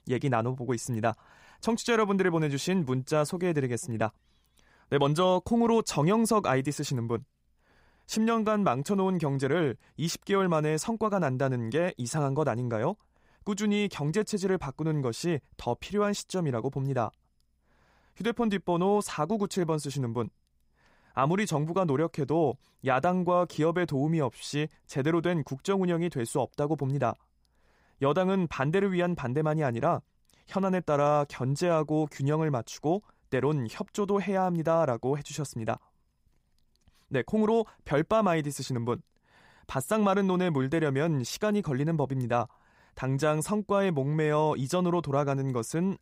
얘기 나눠보고 있습니다. 청취자 여러분들이 보내주신 문자 소개해드리겠습니다. 네, 먼저 콩으로 정영석 아이디 쓰시는 분. 10년간 망쳐놓은 경제를 20개월 만에 성과가 난다는 게 이상한 것 아닌가요? 꾸준히 경제체질을 바꾸는 것이 더 필요한 시점이라고 봅니다. 휴대폰 뒷번호 4997번 쓰시는 분. 아무리 정부가 노력해도 야당과 기업의 도움이 없이 제대로 된 국정 운영이 될수 없다고 봅니다. 여당은 반대를 위한 반대만이 아니라 현안에 따라 견제하고 균형을 맞추고 때론 협조도 해야 합니다라고 해주셨습니다. 네, 콩으로 별밤 아이디쓰시는 분, 바싹 마른 논에 물대려면 시간이 걸리는 법입니다. 당장 성과에 목매어 이전으로 돌아가는 것은